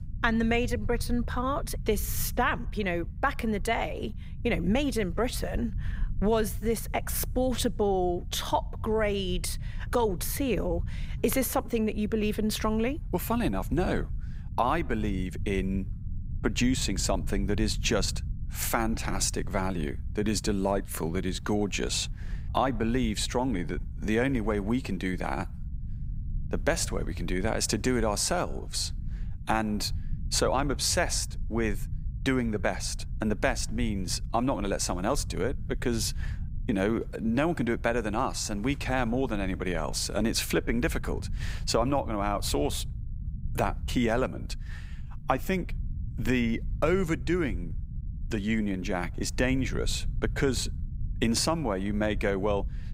And the Made in Britain part, this stamp, you know, back in the day, you know, Made in Britain. Was this exportable top grade gold seal? Is this something that you believe in strongly? Well, funnily enough, no. I believe in producing something that is just fantastic value, that is delightful, that is gorgeous. I believe strongly that the only way we can do that, the best way we can do that, is to do it ourselves. And so I'm obsessed with. Doing the best and the best means I'm not going to let someone else do it because, you know, no one can do it better than us and we care more than anybody else and it's flipping difficult. So I'm not going to outsource that key element. I think the overdoing the union jack is dangerous because, in some way, you may go, well,